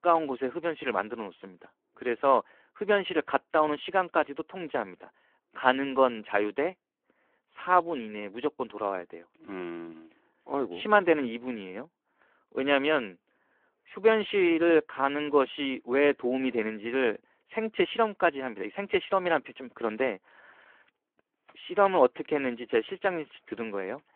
곳에 흡연실을 만들어 놓습니다. 그래서 흡연실을 갔다 오는 시간까지도 통제합니다. 가는 건자유대 4분 이내에 무조건 돌아와야 돼요. 음. 아이고. 심한 데는 2분이에요. 왜냐면, 하 흡연실을 가는 것이 왜 도움이 되는지를 생체 실험까지 합니다. 이 생체 실험이란 표현 좀 그런데 실험을 어떻게 했는지 제가 실장님이 들은 거예요.